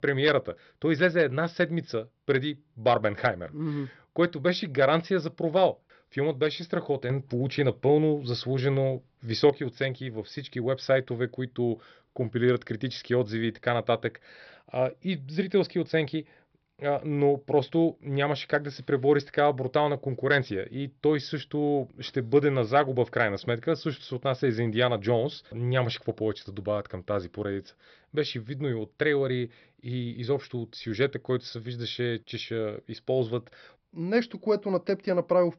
Той излезе една седмица преди Барбенхаймер, mm-hmm. което беше гаранция за провал. Филмът беше страхотен, получи напълно заслужено високи оценки във всички вебсайтове, които компилират критически отзиви и така нататък. А, и зрителски оценки но просто нямаше как да се пребори с такава брутална конкуренция. И той също ще бъде на загуба в крайна сметка. Също се отнася и за Индиана Джонс. Нямаше какво повече да добавят към тази поредица. Беше видно и от трейлери, и изобщо от сюжета, който се виждаше, че ще използват. Нещо, което на теб ти е направил